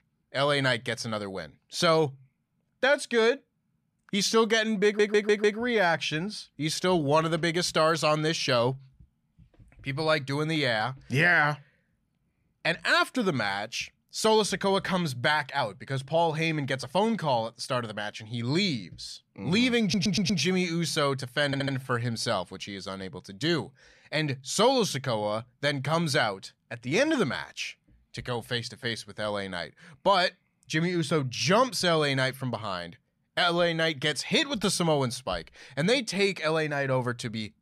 LA Knight gets another win. So that's good. He's still getting big reactions. He's still one of the biggest stars on this show. People like doing the yeah. Yeah. And after the match, Solo Sokoa comes back out because Paul Heyman gets a phone call at the start of the match and he leaves, mm-hmm. leaving Jimmy Uso to fend for himself, which he is unable to do. And Solo Sokoa then comes out at the end of the match to go face to face with LA Knight. But Jimmy Uso jumps LA Knight from behind. LA Knight gets hit with the Samoan spike and they take LA Knight over to be